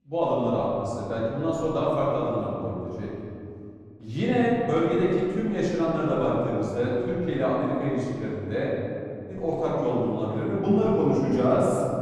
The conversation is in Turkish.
bu adımları atması, belki bundan sonra daha farklı adımlar da olabilecek. Yine bölgedeki tüm yaşananlara da baktığımızda Türkiye ile Amerika ilişkilerinde bir ortak yol bulunabilir mi? Bunları konuşacağız.